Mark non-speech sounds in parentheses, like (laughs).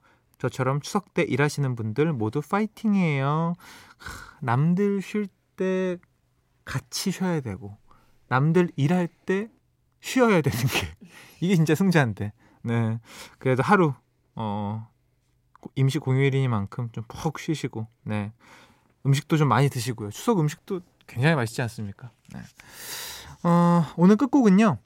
저처럼 추석 때 일하시는 분들 모두 파이팅이에요. 하, 남들 쉴때 같이 쉬어야 되고 남들 일할 때 쉬어야 되는 게 (laughs) 이게 진짜 승자인데. 네. 그래도 하루 어, 임시 공휴일이 만큼 좀푹 쉬시고. 네. 음식도 좀 많이 드시고요. 추석 음식도 굉장히 맛있지 않습니까? 네. 어, 오늘 끝곡은요.